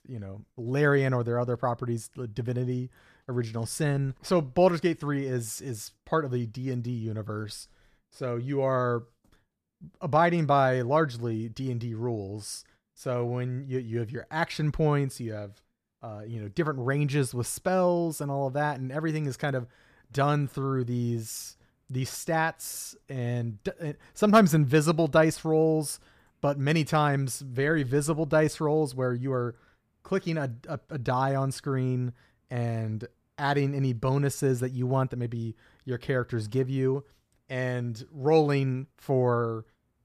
you know, Larian or their other properties, the divinity. Original sin. So, Baldur's Gate three is is part of the D and D universe. So, you are abiding by largely D and D rules. So, when you you have your action points, you have uh, you know different ranges with spells and all of that, and everything is kind of done through these these stats and d- sometimes invisible dice rolls, but many times very visible dice rolls where you are clicking a, a, a die on screen and. Adding any bonuses that you want that maybe your characters give you, and rolling for